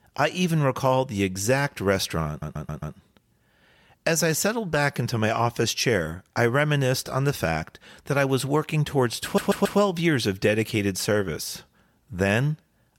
I even recall the exact restaurant. As I settled back into my office chair, I reminisced on the fact that I was working towards 12 years of dedicated service. Then